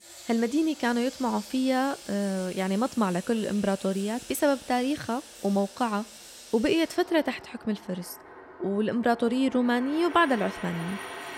هالمدينة كانوا يطمعوا فيها يعني مطمع لكل الامبراطوريات بسبب تاريخها وموقعها وبقيت فترة تحت حكم الفرس والامبراطورية الرومانية وبعدها العثمانية